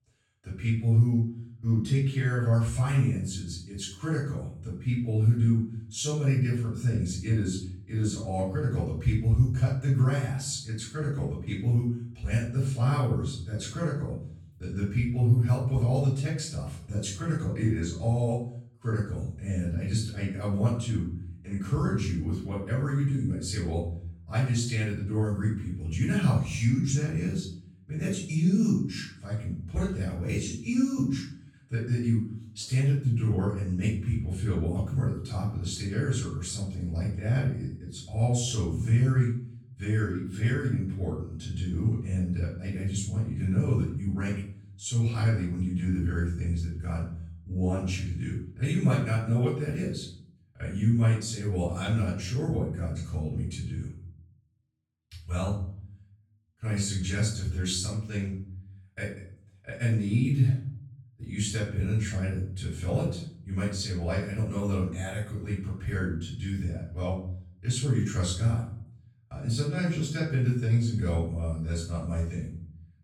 the people who who take care of our finances it's critical the people who do so many different things it is it is all critical the people who cut the grass it's critical the people who plant the flowers that's critical the, the people who help with all the tech stuff that's critical it is all critical and i just i, I want to Encourage you with whatever you do. You might say, Well, I just stand at the door and greet people. Do you know how huge that is? I mean, that's huge, if I can put it that way. It's just huge that, that you stand at the door and make people feel welcome or at the top of the stairs or, or something like that. It, it's also very, very, very important to do. And uh, I, I just want you to know that you rank so highly when you do the very things that God wants you to do. Now, you might not know what that is. Uh, you might say, Well, I'm not sure what God's called me to do. Well, can I suggest if there's something, a, a need that you step in and try to, to fill it? You might say, Well, I, I don't know that I'm adequately prepared to do that. Well, this is where you trust God. Uh, and sometimes you'll step into things and go, uh, That's not my thing.